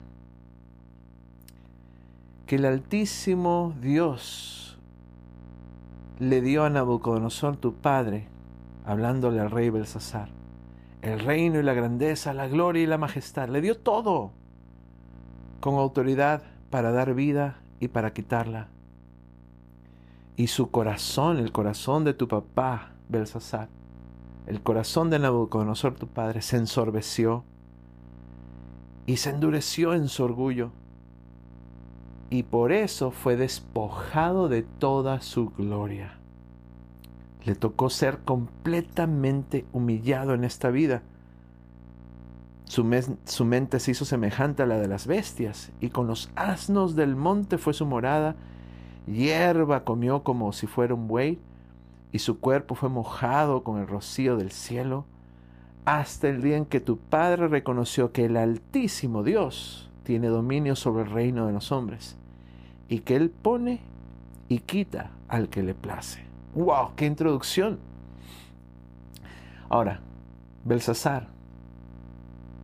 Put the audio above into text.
que el Altísimo Dios, le dio a Nabucodonosor tu padre, hablándole al rey Belsasar, el reino y la grandeza, la gloria y la majestad, le dio todo con autoridad para dar vida y para quitarla. Y su corazón, el corazón de tu papá Belsasar, el corazón de Nabucodonosor tu padre, se ensorbeció y se endureció en su orgullo. Y por eso fue despojado de toda su gloria. Le tocó ser completamente humillado en esta vida. Su, me- su mente se hizo semejante a la de las bestias, y con los asnos del monte fue su morada. Hierba comió como si fuera un buey, y su cuerpo fue mojado con el rocío del cielo, hasta el día en que tu padre reconoció que el altísimo Dios tiene dominio sobre el reino de los hombres y que él pone y quita al que le place. ¡Wow! ¡Qué introducción! Ahora, Belsasar,